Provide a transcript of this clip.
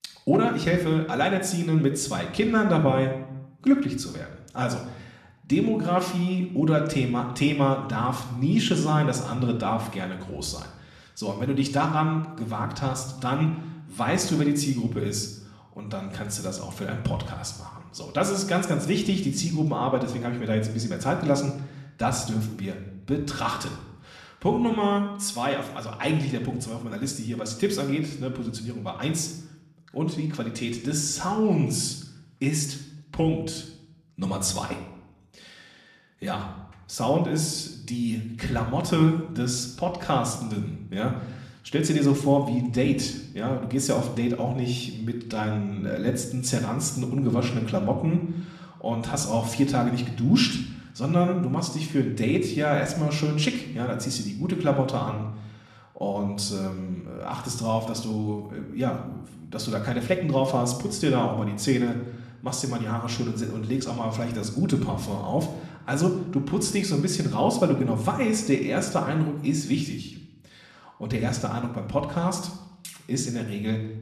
oder ich helfe Alleinerziehenden mit zwei Kindern dabei glücklich zu werden. Also Demografie oder Thema, Thema darf Nische sein, das andere darf gerne groß sein. So, und wenn du dich daran gewagt hast, dann weißt du, wer die Zielgruppe ist und dann kannst du das auch für deinen Podcast machen. So, das ist ganz, ganz wichtig, die Zielgruppenarbeit, deswegen habe ich mir da jetzt ein bisschen mehr Zeit gelassen, das dürfen wir betrachten. Punkt Nummer zwei, also eigentlich der Punkt 2 auf meiner Liste hier, was die Tipps angeht. Ne? Positionierung war 1 und die Qualität des Sounds ist Punkt Nummer 2. Ja, Sound ist die Klamotte des Podcastenden. Ja? Stell es dir so vor wie ein Date. Ja? Du gehst ja auf ein Date auch nicht mit deinen letzten zerransten, ungewaschenen Klamotten. Und hast auch vier Tage nicht geduscht, sondern du machst dich für ein Date ja erstmal schön schick. Ja, da ziehst du die gute Klamotte an und ähm, achtest darauf, dass du, äh, ja, dass du da keine Flecken drauf hast, putzt dir da auch mal die Zähne, machst dir mal die Haare schön und, und legst auch mal vielleicht das gute Parfum auf. Also du putzt dich so ein bisschen raus, weil du genau weißt, der erste Eindruck ist wichtig. Und der erste Eindruck beim Podcast ist in der Regel